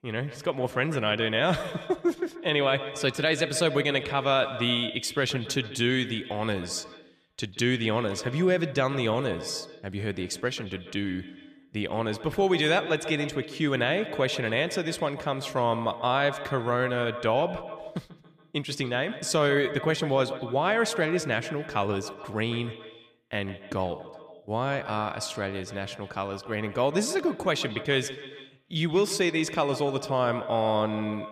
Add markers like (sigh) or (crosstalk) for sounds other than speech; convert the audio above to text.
You know, he's got more friends than I do now. (laughs) anyway so today's episode we're going to cover the expression to do the honours to do the honours have you ever done the honours have you heard the expression to do the honours before we do that let's get into a q&a question and answer this one comes from ive corona dob (laughs) interesting name so the question was why are australia's national colours green and gold why are australia's national colours green and gold this is a good question because you will see these colours all the time on